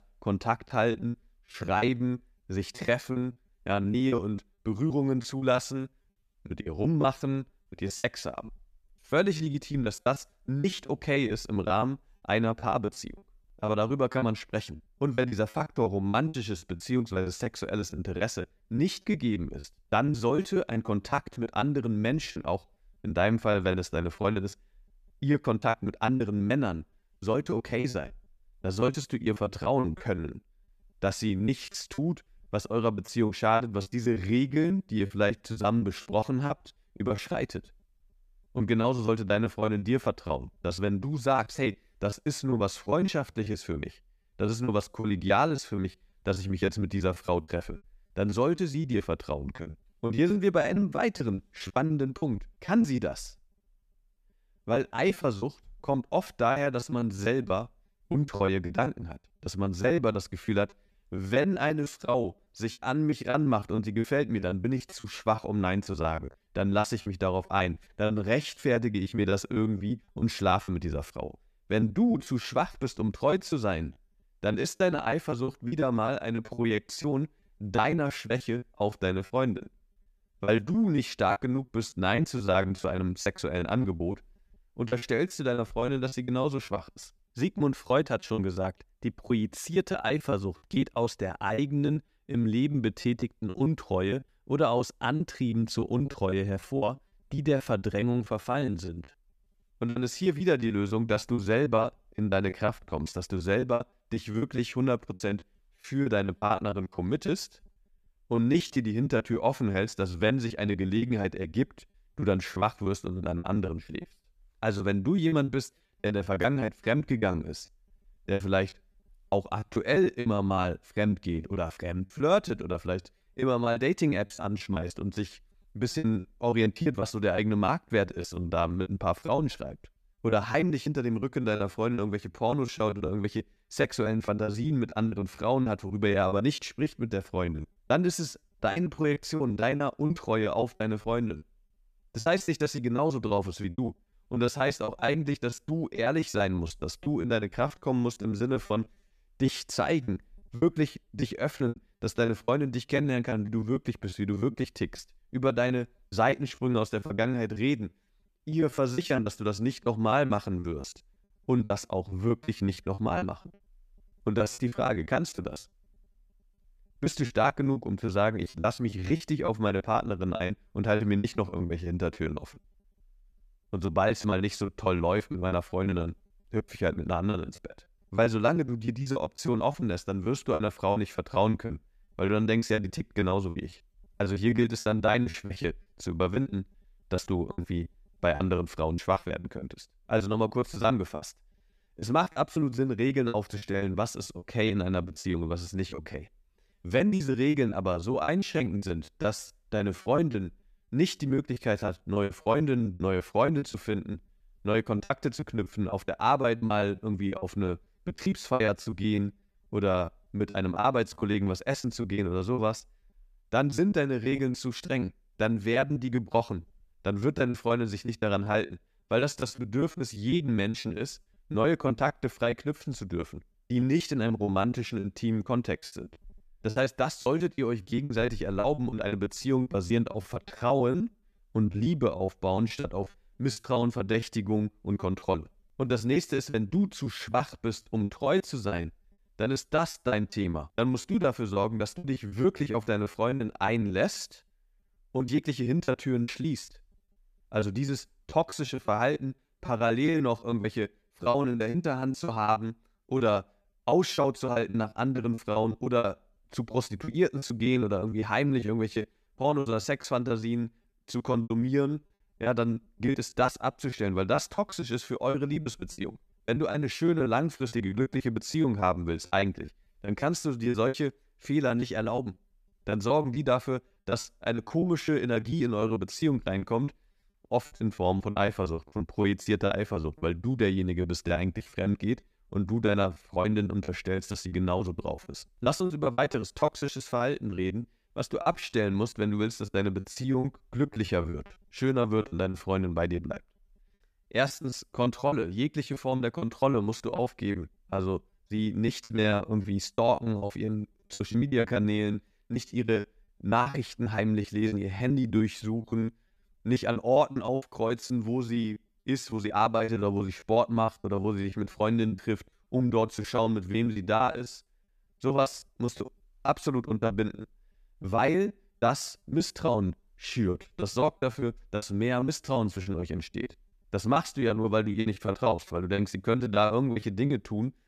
Kontakt halten, schreiben, sich treffen, ja, Nähe und Berührungen zulassen, mit ihr rummachen, mit ihr Sex haben. Völlig legitim, dass das nicht okay ist im Rahmen einer Paarbeziehung. Aber darüber kann man sprechen. Und wenn dieser Faktor romantisches bzw. sexuelles Interesse nicht gegeben ist, dann sollte ein Kontakt mit anderen Menschen, auch in deinem Fall, wenn es deine Freundin ist, ihr Kontakt mit anderen Männern, sollte okay sein. Da solltest du ihr vertrauen können, dass sie nichts tut, was eurer Beziehung schadet, was diese Regeln, die ihr vielleicht zusammen besprochen habt, überschreitet. Und genauso sollte deine Freundin dir vertrauen, dass wenn du sagst, hey, das ist nur was Freundschaftliches für mich, das ist nur was Kollegiales für mich, dass ich mich jetzt mit dieser Frau treffe, dann sollte sie dir vertrauen können. Und hier sind wir bei einem weiteren spannenden Punkt. Kann sie das? Weil Eifersucht kommt oft daher, dass man selber untreue Gedanken hat, dass man selber das Gefühl hat, wenn eine Frau sich an mich ranmacht und sie gefällt mir, dann bin ich zu schwach, um Nein zu sagen. Dann lasse ich mich darauf ein. Dann rechtfertige ich mir das irgendwie und schlafe mit dieser Frau. Wenn du zu schwach bist, um treu zu sein, dann ist deine Eifersucht wieder mal eine Projektion deiner Schwäche auf deine Freundin. Weil du nicht stark genug bist, Nein zu sagen zu einem sexuellen Angebot, unterstellst du deiner Freundin, dass sie genauso schwach ist. Sigmund Freud hat schon gesagt, die projizierte Eifersucht geht aus der eigenen im Leben betätigten Untreue oder aus Antrieben zur Untreue hervor, die der Verdrängung verfallen sind. Und dann ist hier wieder die Lösung, dass du selber in deine Kraft kommst, dass du selber dich wirklich 100% für deine Partnerin committest und nicht dir die Hintertür offen hältst, dass wenn sich eine Gelegenheit ergibt, du dann schwach wirst und in einer anderen schläfst. Also wenn du jemand bist, der in der Vergangenheit fremd gegangen ist, der vielleicht auch aktuell immer mal fremd geht oder fremd flirtet oder vielleicht immer mal Dating-Apps anschmeißt und sich ein bisschen orientiert, was so der eigene Marktwert ist und da mit ein paar Frauen schreibt. Oder heimlich hinter dem Rücken deiner Freundin irgendwelche Pornos schaut oder irgendwelche sexuellen Fantasien mit anderen Frauen hat, worüber er aber nicht spricht mit der Freundin, dann ist es deine Projektion, deiner Untreue auf deine Freundin. Das heißt nicht, dass sie genauso drauf ist wie du. Und das heißt auch eigentlich, dass du ehrlich sein musst, dass du in deine Kraft kommen musst im Sinne von dich zeigen, wirklich dich öffnen, dass deine Freundin dich kennenlernen kann, wie du wirklich bist, wie du wirklich tickst, über deine Seitensprünge aus der Vergangenheit reden, ihr versichern, dass du das nicht nochmal machen wirst und das auch wirklich nicht nochmal machen. Und das ist die Frage, kannst du das? Bist du stark genug, um zu sagen, ich lasse mich richtig auf meine Partnerin ein und halte mir nicht noch irgendwelche Hintertüren offen? Und sobald es mal nicht so toll läuft mit meiner Freundin, dann hüpfe ich halt mit einer anderen ins Bett. Weil solange du dir diese Option offen lässt, dann wirst du einer Frau nicht vertrauen können. Weil du dann denkst, ja, die tickt genauso wie ich. Also hier gilt es dann, deine Schwäche zu überwinden, dass du irgendwie bei anderen Frauen schwach werden könntest. Also nochmal kurz zusammengefasst. Es macht absolut Sinn, Regeln aufzustellen, was ist okay in einer Beziehung und was ist nicht okay. Wenn diese Regeln aber so einschränkend sind, dass deine Freundin nicht die Möglichkeit hat, neue Freundinnen, neue Freunde zu finden, neue Kontakte zu knüpfen, auf der Arbeit mal irgendwie auf eine Betriebsfeier zu gehen oder mit einem Arbeitskollegen was Essen zu gehen oder sowas, dann sind deine Regeln zu streng, dann werden die gebrochen, dann wird deine Freundin sich nicht daran halten, weil das das Bedürfnis jeden Menschen ist, neue Kontakte frei knüpfen zu dürfen, die nicht in einem romantischen, intimen Kontext sind. Das heißt, das solltet ihr euch gegenseitig erlauben und eine Beziehung basierend auf Vertrauen und Liebe aufbauen, statt auf Misstrauen, Verdächtigung und Kontrolle. Und das nächste ist, wenn du zu schwach bist, um treu zu sein, dann ist das dein Thema. Dann musst du dafür sorgen, dass du dich wirklich auf deine Freundin einlässt und jegliche Hintertüren schließt. Also dieses toxische Verhalten, parallel noch irgendwelche Frauen in der Hinterhand zu haben oder Ausschau zu halten nach anderen Frauen oder. Zu Prostituierten zu gehen oder irgendwie heimlich irgendwelche Pornos oder Sexfantasien zu konsumieren, ja, dann gilt es, das abzustellen, weil das toxisch ist für eure Liebesbeziehung. Wenn du eine schöne, langfristige, glückliche Beziehung haben willst, eigentlich, dann kannst du dir solche Fehler nicht erlauben. Dann sorgen die dafür, dass eine komische Energie in eure Beziehung reinkommt, oft in Form von Eifersucht, von projizierter Eifersucht, weil du derjenige bist, der eigentlich fremd geht. Und du deiner Freundin unterstellst, dass sie genauso drauf ist. Lass uns über weiteres toxisches Verhalten reden, was du abstellen musst, wenn du willst, dass deine Beziehung glücklicher wird, schöner wird und deine Freundin bei dir bleibt. Erstens Kontrolle, jegliche Form der Kontrolle musst du aufgeben. Also sie nicht mehr irgendwie stalken auf ihren Social Media Kanälen, nicht ihre Nachrichten heimlich lesen, ihr Handy durchsuchen, nicht an Orten aufkreuzen, wo sie ist, wo sie arbeitet oder wo sie Sport macht oder wo sie sich mit Freundinnen trifft, um dort zu schauen, mit wem sie da ist. Sowas musst du absolut unterbinden, weil das Misstrauen schürt. Das sorgt dafür, dass mehr Misstrauen zwischen euch entsteht. Das machst du ja nur, weil du ihr nicht vertraust, weil du denkst, sie könnte da irgendwelche Dinge tun,